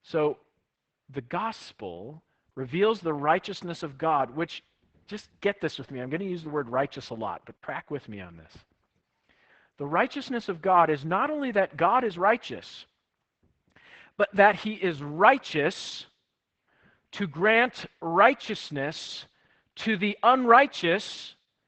So, the gospel reveals the righteousness of God, which, just get this with me, I'm going to use the word righteous a lot, but track with me on this. The righteousness of God is not only that God is righteous, but that He is righteous to grant righteousness to the unrighteous